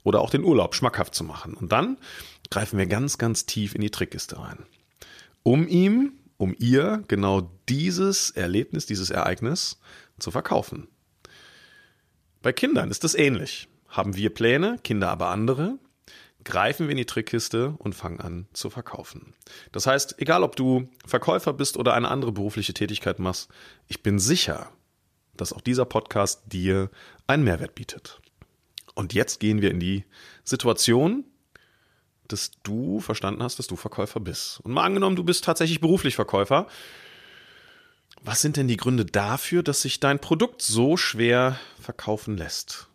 oder auch den Urlaub schmackhaft zu machen. Und dann greifen wir ganz, ganz tief in die Trickkiste rein um ihm, um ihr genau dieses Erlebnis, dieses Ereignis zu verkaufen. Bei Kindern ist es ähnlich. Haben wir Pläne, Kinder aber andere, greifen wir in die Trickkiste und fangen an zu verkaufen. Das heißt, egal ob du Verkäufer bist oder eine andere berufliche Tätigkeit machst, ich bin sicher, dass auch dieser Podcast dir einen Mehrwert bietet. Und jetzt gehen wir in die Situation, dass du verstanden hast, dass du Verkäufer bist. Und mal angenommen, du bist tatsächlich beruflich Verkäufer. Was sind denn die Gründe dafür, dass sich dein Produkt so schwer verkaufen lässt?